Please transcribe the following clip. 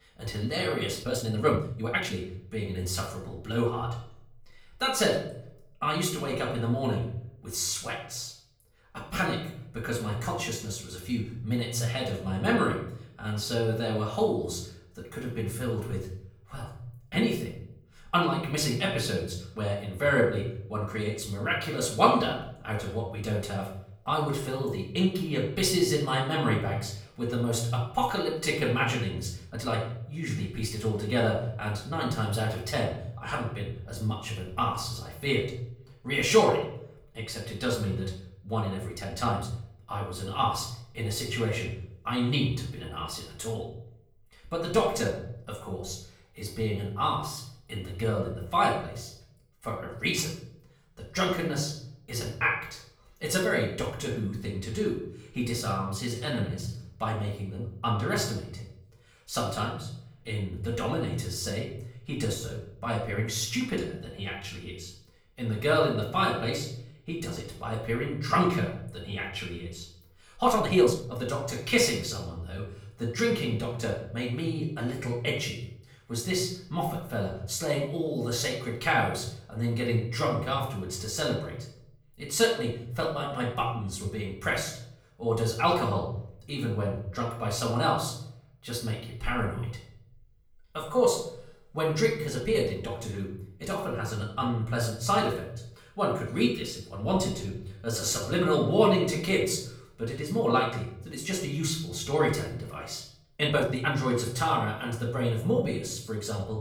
and hilarious person in the room, you were actually being an insufferable blowhard. That said, I used to wake up in the morning with sweats, a panic because my consciousness was a few minutes ahead of my memory, and so there were holes that could have been filled with, well, anything. Unlike missing episodes, where invariably one creates miraculous wonder out of what we don't have, I would fill the inky abysses in my memory banks with the most apocalyptic imaginings until I usually pieced it all together, and nine times out of ten I hadn't been as much of an ass as I feared. Reassuring, except it does mean that one in every ten times I was an ass in a situation I needn't have been an ass in at all. But the doctor, of course, is being an ass. In The Girl in the Fireplace, for a reason. The drunkenness is an act. It's a very Doctor Who thing to do. He disarms his enemies by making them underestimate him. Sometimes, in The Dominators, say, he does so by appearing stupider than he actually is. In The Girl in the Fireplace, he does it by appearing drunker than he actually is. Hot on the heels of the Doctor kissing someone, though, the drinking Doctor made me a little edgy. Was this Moffat fella slaying all the sacred cows and then getting drunk afterwards to celebrate? It certainly felt like my buttons were being pressed. Or does alcohol, even when drunk by someone else, just make you paranoid? Of course, when drink has appeared in Doctor Who, it often has an unpleasant side effect. One could read this, if one wanted to, as a subliminal warning to kids, but it is more likely that it's just a useful storytelling device. In both The Androids of Tara and The Brain of Morbius, for example,